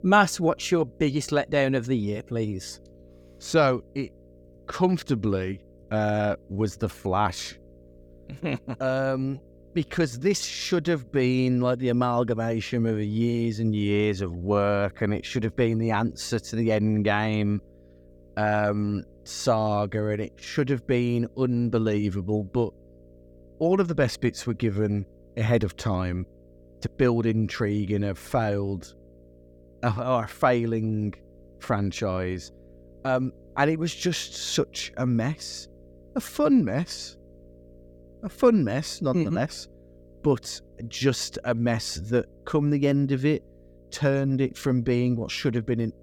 mass, what's your biggest letdown of the year, please? so it comfortably uh, was the flash. um, because this should have been like the amalgamation of years and years of work, and it should have been the answer to the endgame um, saga, and it should have been unbelievable, but all of the best bits were given ahead of time. To build intrigue in a failed or a, a failing franchise. Um, and it was just such a mess. A fun mess. A fun mess, nonetheless. Mm-hmm. But just a mess that come the end of it, turned it from being what should have been an